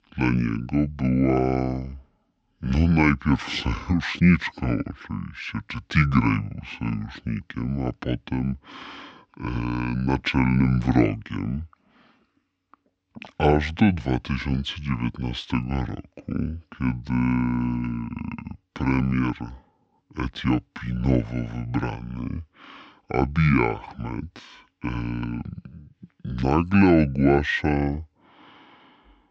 dla niego była no, najpierw sojuszniczką oczywiście, czy Tigrej był sojusznikiem, a potem e, naczelnym wrogiem. Aż do 2019 roku, kiedy premier... Etiopii nowo wybrany, Abiy Ahmed, y, nagle ogłasza